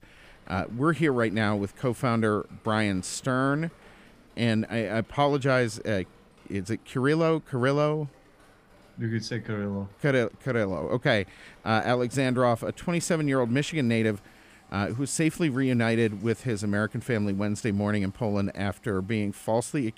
Uh, we're here right now with co founder Brian Stern. And I, I apologize, uh, is it Kirillo? Kirillo? You could say Karelo. Kare, Karelo. Okay, uh, Alexandrov, a 27-year-old Michigan native, uh, who was safely reunited with his American family Wednesday morning in Poland after being falsely